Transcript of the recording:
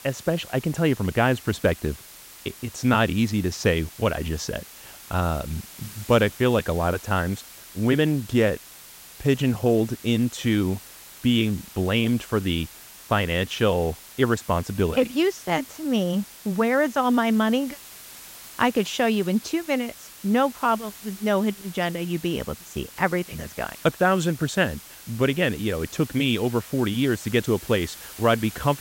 especially, I can tell you from a guy's perspective, it's not easy to say what I just said. Um, but I feel like a lot of times women get pigeonholed into being blamed for the financial irresponsibility. If you said to me, Where is all my money going? i could show you in two minutes no problem with no hidden agenda you'd be able to see everything that's going on. a thousand percent but again you know it took me over 40 years to get to a place where i'd be